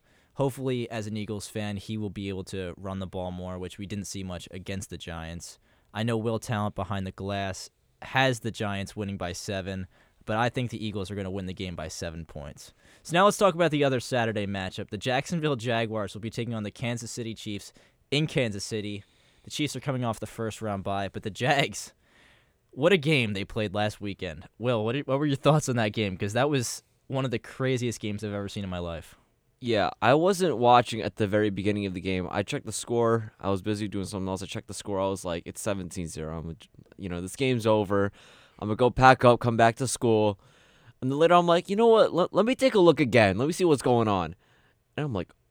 Hopefully, as an Eagles fan, he will be able to run the ball more, which we didn't see much against the Giants. I know Will Talent behind the glass has the Giants winning by seven, but I think the Eagles are going to win the game by seven points. So now let's talk about the other Saturday matchup. The Jacksonville Jaguars will be taking on the Kansas City Chiefs in Kansas City. The Chiefs are coming off the first round bye, but the Jags, what a game they played last weekend. Will, what, did, what were your thoughts on that game? Because that was one of the craziest games I've ever seen in my life. Yeah, I wasn't watching at the very beginning of the game. I checked the score. I was busy doing something else. I checked the score. I was like, it's 17 0. You know, this game's over. I'm going to go pack up, come back to school. And then later I'm like, you know what? L- let me take a look again. Let me see what's going on. And I'm like,